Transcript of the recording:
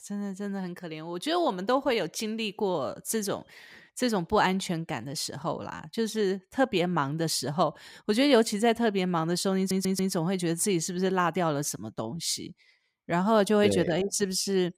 真的真的很可怜。我觉得我们都会有经历过这种这种不安全感的时候啦，就是特别忙的时候。我觉得尤其在特别忙的时候，你总会觉得自己是不是落掉了什么东西，然后就会觉得哎，是不是